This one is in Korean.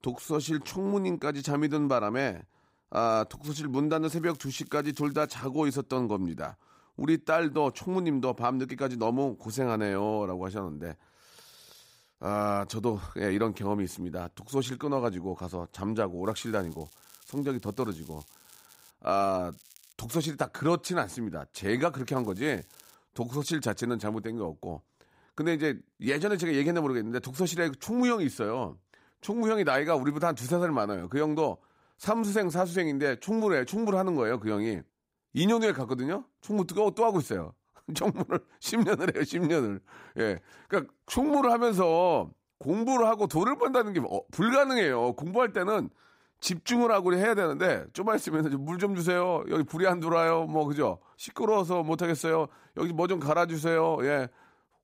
독서실 총무님까지 잠이 든 바람에, 아, 독서실 문 닫는 새벽 2시까지 둘다 자고 있었던 겁니다. 우리 딸도 총무님도 밤늦게까지 너무 고생하네요라고 하셨는데 아, 저도 예 이런 경험이 있습니다. 독서실 끊어 가지고 가서 잠 자고 오락실 다니고 성적이 더 떨어지고 아, 독서실이 다 그렇진 않습니다. 제가 그렇게 한 거지. 독서실 자체는 잘못된 게 없고. 근데 이제 예전에 제가 얘기했나 모르겠는데 독서실에 총무 형이 있어요. 총무 형이 나이가 우리보다 한 두세 살 많아요. 그 형도 삼수생, 사수생인데 총무를 해, 총무를 하는 거예요, 그 형이. 2년 후에 갔거든요. 충무 또 하고 있어요. 충무를 10년을 해요. 10년을. 예, 그니까 충무를 하면서 공부를 하고 돈을 번다는 게 불가능해요. 공부할 때는 집중을 하고 해야 되는데 좀만 있으면 물좀 주세요. 여기 불이 안돌아요뭐 그죠? 시끄러워서 못 하겠어요. 여기 뭐좀 갈아주세요. 예,